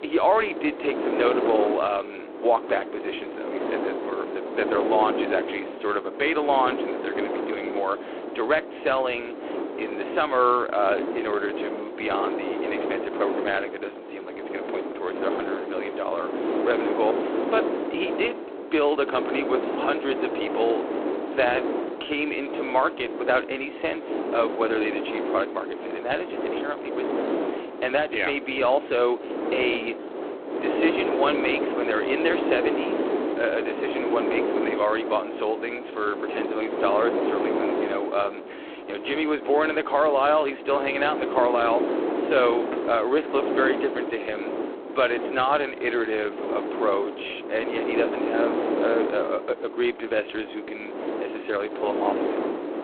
he already did take some notable um, walk back positions, though. He said that, we're, that, that their launch is actually sort of a beta launch and that they're going to be doing more direct selling in the summer uh, in order to move beyond the inexpensive programmatic that doesn't seem like it's going to point them towards their $100 million revenue goal. But he did build a company with hundreds of people that came into market without any sense of whether they'd achieve product market fit. And that is just inherently risky. And that just yeah. may be also a decision one makes when they're in their 70s, a decision one makes when they've already bought and sold things for for tens of millions of dollars. And certainly when, you know, um, you know, Jimmy was born in the Carlisle, he's still hanging out in the Carlisle. So uh, risk looks very different to him. But it's not an iterative approach, and yet he doesn't have uh, uh, aggrieved investors who can necessarily pull him off of it.